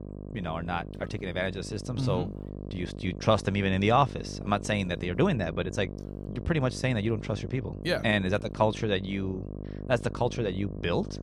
you know are not are taking advantage of the system mm-hmm. so do you do you trust them even in the office i'm not saying that they are doing that but it's like you're pretty much saying that you don't trust your people yeah and is that the culture that you that's the culture that you built